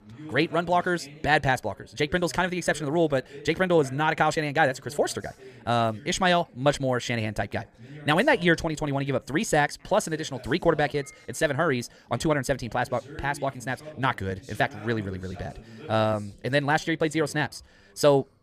Great run blockers, bad pass blockers. Jake Brindle's kind of the exception of the rule, but Jake Brindle is not a Kyle Shanahan guy. That's a Chris Forster guy. Um, Ishmael, much more Shanahan type guy. Now, in that year, 2021, he gave up three sacks plus an additional three quarterback hits and seven hurries on 217 pass blocking snaps. Not good. In fact, really, really, really bad. Um, and then last year, he played zero snaps. So